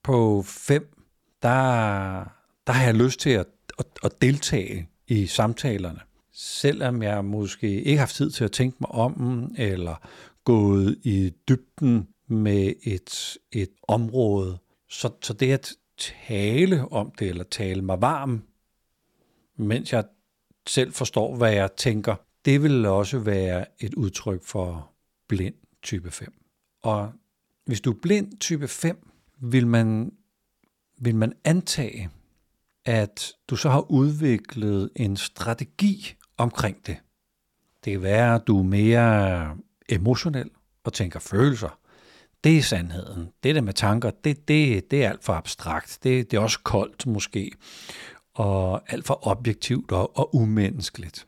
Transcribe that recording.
på fem, der, der har jeg lyst til at, at, at deltage i samtalerne selvom jeg måske ikke har haft tid til at tænke mig om, eller gået i dybden med et, et, område. Så, så det at tale om det, eller tale mig varm, mens jeg selv forstår, hvad jeg tænker, det vil også være et udtryk for blind type 5. Og hvis du er blind type 5, vil man, vil man antage, at du så har udviklet en strategi omkring det. Det kan være, at du er mere emotionel og tænker følelser. Det er sandheden. Det der med tanker, det, det, det er alt for abstrakt. Det, det er også koldt måske. Og alt for objektivt og, og umenneskeligt.